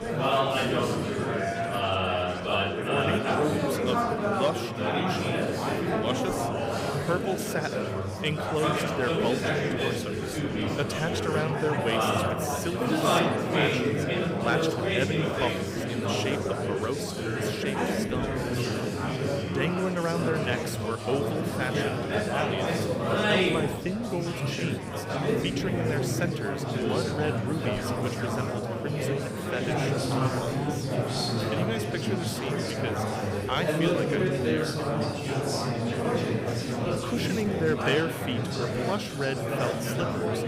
pink ears. Ornate robes of lush, lush I think luscious, Purple satin enclosed their bulging torsos, attached around their waists with silvered silk lashes latched with ebony buckles in the shape of morose, misshaped skulls. Dangling around their necks were oval fashioned medallions held by thin gold chains, featuring in their centers blood red rubies which resembled crimson fetish eyeballs. Can you guys picture this scene? Because I feel like I'm there. Cushioning their bare feet were plush red felt slippers